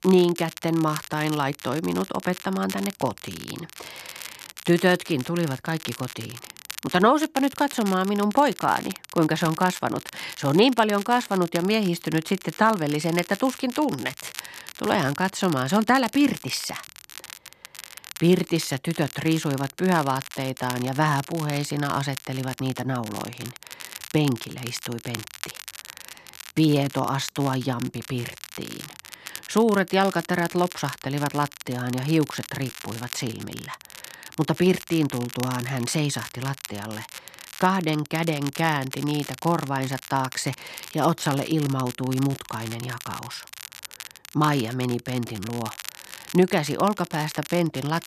niin kätten mahtain laittoi minut opettamaan tänne kotiin. Tytötkin tulivat kaikki kotiin. Mutta nousipa nyt katsomaan minun poikaani, kuinka se on kasvanut. Se on niin paljon kasvanut ja miehistynyt sitten talvellisen, että tuskin tunnet. Tulehan katsomaan, se on täällä Pirtissä. Pirtissä tytöt riisuivat pyhävaatteitaan ja vähäpuheisina asettelivat niitä nauloihin. Penkillä istui Pentti. Pieto astua jampi Pirttiin. Suuret jalkaterät lopsahtelivat lattiaan ja hiukset riippuivat silmillä. Mutta pirttiin tultuaan hän seisahti lattialle. Kahden käden käänti niitä korvainsa taakse ja otsalle ilmautui mutkainen jakaus. Maija meni pentin luo. Nykäsi olkapäästä pentin